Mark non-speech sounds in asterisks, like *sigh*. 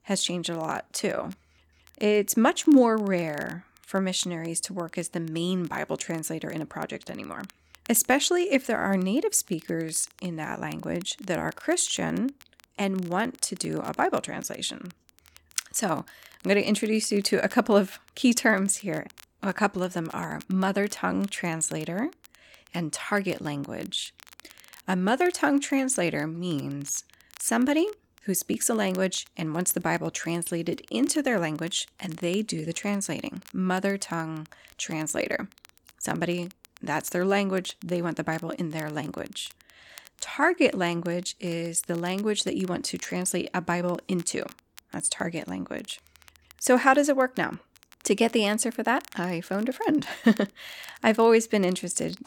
has changed a lot too. It's much more rare for missionaries to work as the main Bible translator in a project anymore, especially if there are native speakers in that language that are Christian and want to do a Bible translation. So, I'm going to introduce you to a couple of key terms here. A couple of them are mother tongue translator and target language. A mother tongue translator means somebody who speaks a language and wants the Bible translated into their language, and they do the translating. Mother tongue translator. Somebody, that's their language, they want the Bible in their language. Target language is the language that you want to translate a Bible into. That's target language. So, how does it work now? To get the answer for that, I phoned a friend. *laughs* I've always been interested